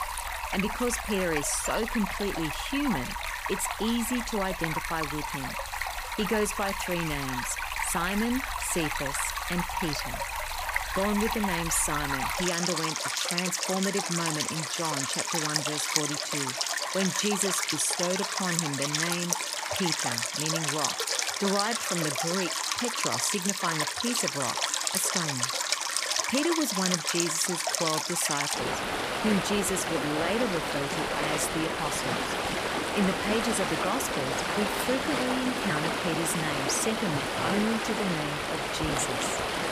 And because Peter is so completely human, it's easy to identify with him. He goes by three names Simon, Cephas, and Peter. Born with the name Simon, he underwent a transformative moment in John chapter 1, verse 42, when Jesus bestowed upon him the name Peter, meaning rock, derived from the Greek petros, signifying a piece of rock, a stone. Peter was one of Jesus' twelve disciples. Whom Jesus would later refer to as the Apostles. In the pages of the Gospels, we frequently encounter Peter's name second only to the name of Jesus.